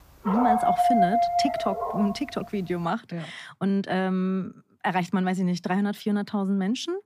wie man es auch findet, TikTok, ein TikTok-Video macht ja. und ähm, erreicht man, weiß ich nicht, 300, 400.000 Menschen